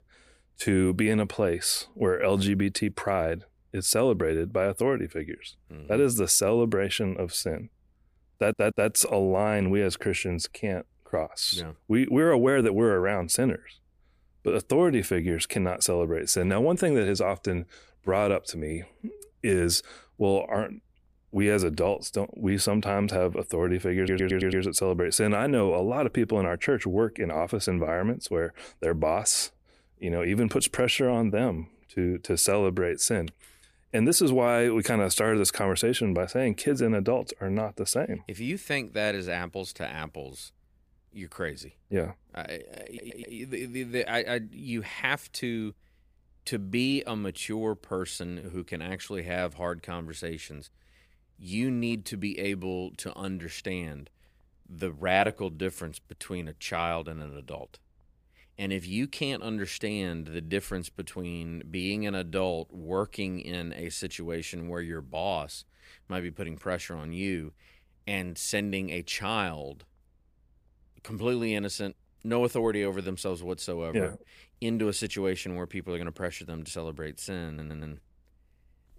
to be in a place where lgbt pride is celebrated by authority figures. Mm-hmm. That is the celebration of sin. That's a line we as Christians can't cross. Yeah. We we're aware that we're around sinners, but authority figures cannot celebrate sin. Now, one thing that has often brought up to me is well, aren't we as adults don't we sometimes have authority figures that celebrate sin? I know a lot of people in our church work in office environments where their boss, you know, even puts pressure on them to to celebrate sin and this is why we kind of started this conversation by saying kids and adults are not the same if you think that is apples to apples you're crazy yeah I, I, the, the, I, I, you have to to be a mature person who can actually have hard conversations you need to be able to understand the radical difference between a child and an adult and if you can't understand the difference between being an adult working in a situation where your boss might be putting pressure on you and sending a child completely innocent, no authority over themselves whatsoever, yeah. into a situation where people are going to pressure them to celebrate sin.